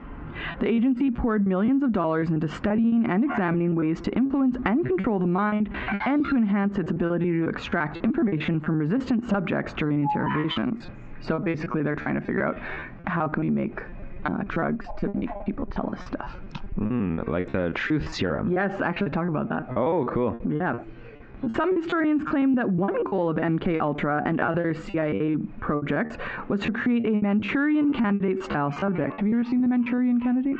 The agency poured millions of dollars into studying and examining ways to influence and control the mind and to enhance its ability to extract information from resistant subjects during interrogations. So, basically, they're trying to figure out how can we make uh, drugs to make people tell us stuff. Mm, like the truth serum. Yes, actually, I talk about that. Oh, cool. Yeah, some historians claim that one goal of MK Ultra and other CIA projects was to create a Manchurian candidate-style subject. Have you ever seen the Manchurian